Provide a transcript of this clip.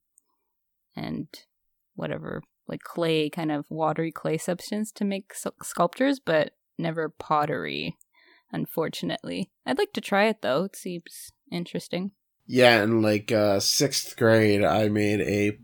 and whatever like, clay kind of watery clay substance to make sculptures but never pottery unfortunately i'd like to try it though it seems interesting. yeah in like uh sixth grade i made a